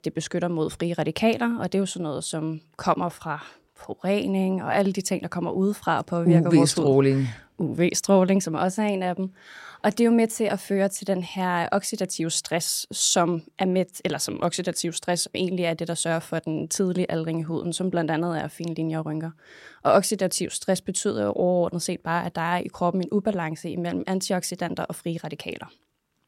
det beskytter mod frie radikaler. Og det er jo sådan noget, som kommer fra forurening og alle de ting, der kommer udefra og påvirker UV-stråling. Vores hud. UV-stråling, som også er en af dem. Og det er jo med til at føre til den her oxidativ stress, som er med, eller som oxidativ stress som egentlig er det, der sørger for den tidlige aldring i huden, som blandt andet er fine linjer og rynker. Og oxidativ stress betyder overordnet set bare, at der er i kroppen en ubalance imellem antioxidanter og frie radikaler.